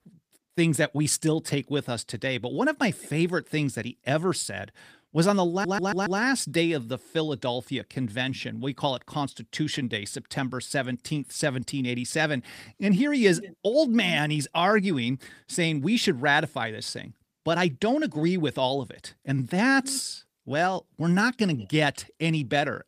things that we still take with us today. But one of my favorite things that he ever said. Was on the last day of the Philadelphia Convention. We call it Constitution Day, September 17th, 1787. And here he is, old man, he's arguing, saying, we should ratify this thing. But I don't agree with all of it. And that's, well, we're not going to get any better.